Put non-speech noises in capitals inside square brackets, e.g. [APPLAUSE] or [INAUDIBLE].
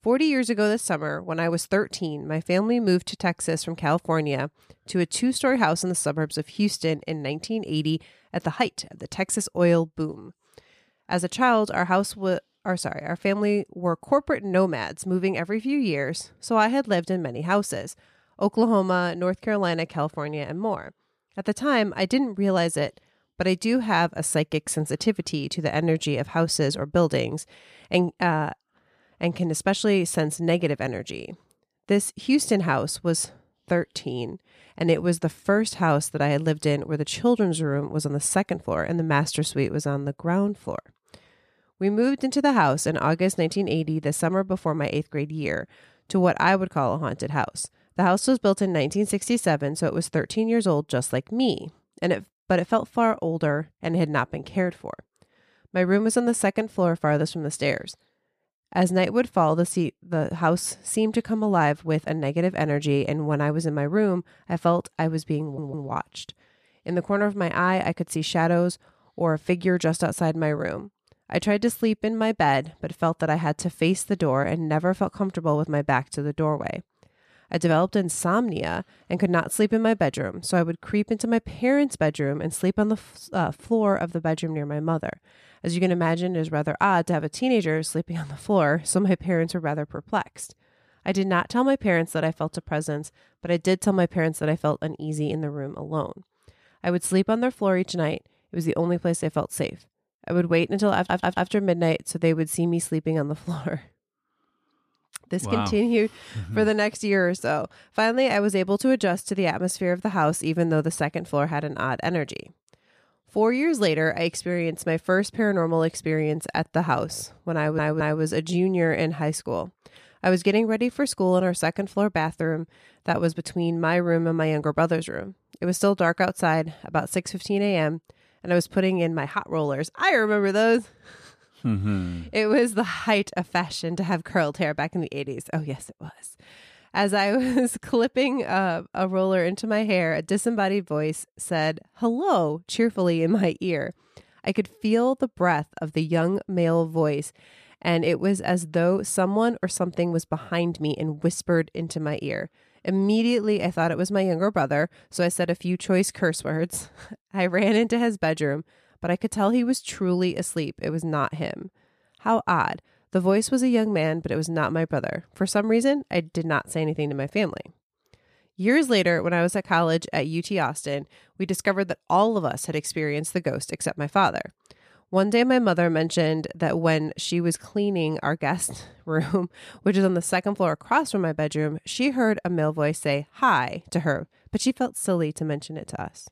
40 years ago this summer when i was 13 my family moved to texas from california to a two story house in the suburbs of houston in nineteen eighty at the height of the texas oil boom as a child our house was or sorry our family were corporate nomads moving every few years so i had lived in many houses oklahoma north carolina california and more at the time i didn't realize it but i do have a psychic sensitivity to the energy of houses or buildings and, uh, and can especially sense negative energy. this houston house was thirteen and it was the first house that i had lived in where the children's room was on the second floor and the master suite was on the ground floor. We moved into the house in August 1980, the summer before my eighth grade year, to what I would call a haunted house. The house was built in 1967, so it was 13 years old, just like me, and it, but it felt far older and had not been cared for. My room was on the second floor, farthest from the stairs. As night would fall, the, seat, the house seemed to come alive with a negative energy, and when I was in my room, I felt I was being watched. In the corner of my eye, I could see shadows or a figure just outside my room. I tried to sleep in my bed, but felt that I had to face the door and never felt comfortable with my back to the doorway. I developed insomnia and could not sleep in my bedroom, so I would creep into my parents' bedroom and sleep on the f- uh, floor of the bedroom near my mother. As you can imagine, it is rather odd to have a teenager sleeping on the floor, so my parents were rather perplexed. I did not tell my parents that I felt a presence, but I did tell my parents that I felt uneasy in the room alone. I would sleep on their floor each night, it was the only place I felt safe. I would wait until after midnight so they would see me sleeping on the floor. This wow. continued for the next year or so. Finally, I was able to adjust to the atmosphere of the house even though the second floor had an odd energy. 4 years later, I experienced my first paranormal experience at the house when I was a junior in high school. I was getting ready for school in our second floor bathroom that was between my room and my younger brother's room. It was still dark outside, about 6:15 a.m. And I was putting in my hot rollers. I remember those. [LAUGHS] mm-hmm. It was the height of fashion to have curled hair back in the 80s. Oh, yes, it was. As I was clipping a, a roller into my hair, a disembodied voice said hello cheerfully in my ear. I could feel the breath of the young male voice. And it was as though someone or something was behind me and whispered into my ear. Immediately, I thought it was my younger brother, so I said a few choice curse words. [LAUGHS] I ran into his bedroom, but I could tell he was truly asleep. It was not him. How odd. The voice was a young man, but it was not my brother. For some reason, I did not say anything to my family. Years later, when I was at college at UT Austin, we discovered that all of us had experienced the ghost except my father. One day, my mother mentioned that when she was cleaning our guest room, which is on the second floor across from my bedroom, she heard a male voice say hi to her, but she felt silly to mention it to us.